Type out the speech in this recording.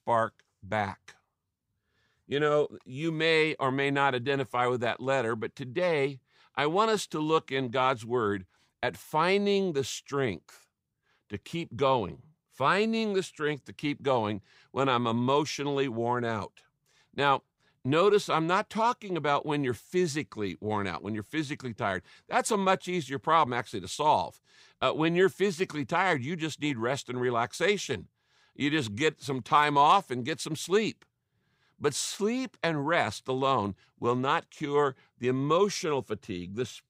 back? You know, you may or may not identify with that letter, but today I want us to look in God's Word at finding the strength to keep going. Finding the strength to keep going when I'm emotionally worn out. Now, notice I'm not talking about when you're physically worn out, when you're physically tired. That's a much easier problem actually to solve. Uh, when you're physically tired, you just need rest and relaxation, you just get some time off and get some sleep. But sleep and rest alone will not cure the emotional fatigue, the